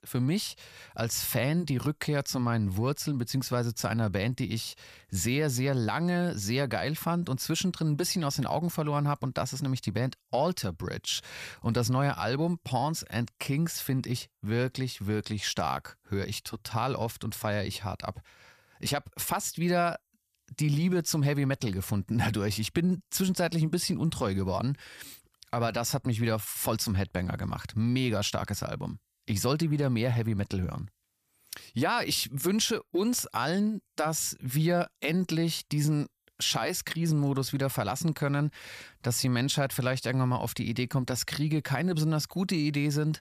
für mich als Fan die Rückkehr zu meinen Wurzeln beziehungsweise zu einer Band, die ich sehr, sehr lange sehr geil fand und zwischendrin ein bisschen aus den Augen verloren habe. Und das ist nämlich die Band Alter Bridge und das neue Album Pawns and Kings finde ich wirklich wirklich stark. Höre ich total oft und feiere ich hart ab. Ich habe fast wieder die Liebe zum Heavy Metal gefunden dadurch. Ich bin zwischenzeitlich ein bisschen untreu geworden, aber das hat mich wieder voll zum Headbanger gemacht. Mega starkes Album. Ich sollte wieder mehr Heavy Metal hören. Ja, ich wünsche uns allen, dass wir endlich diesen Scheiß-Krisenmodus wieder verlassen können, dass die Menschheit vielleicht irgendwann mal auf die Idee kommt, dass Kriege keine besonders gute Idee sind